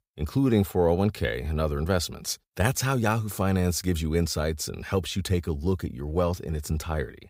including 401k and other investments. That's how Yahoo Finance gives you insights and helps you take a look at your wealth in its entirety.